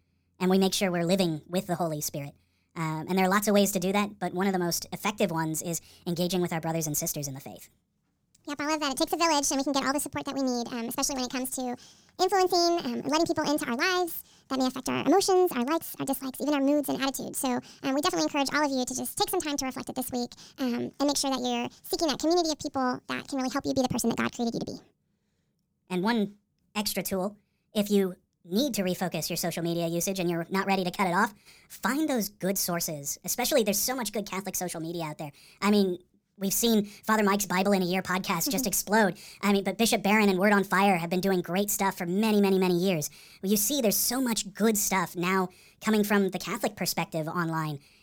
And we make sure we're living with the Holy Spirit. Um, and there are lots of ways to do that, but one of the most effective ones is engaging with our brothers and sisters in the faith. Yep, I love that. It takes a village, and we can get all the support that we need, um, especially when it comes to. Influencing and um, letting people into our lives that may affect our emotions, our likes, our dislikes, even our moods and attitudes. So, um, we definitely encourage all of you to just take some time to reflect it this week um, and make sure that you're seeking that community of people that can really help you be the person that God created you to be. And one extra tool if you need to refocus your social media usage and you're not ready to cut it off. Find those good sources, especially there's so much good Catholic social media out there. I mean, we've seen Father Mike's Bible in a Year podcast mm-hmm. just explode. I mean, but Bishop Barron and Word on Fire have been doing great stuff for many, many, many years. You see, there's so much good stuff now coming from the Catholic perspective online.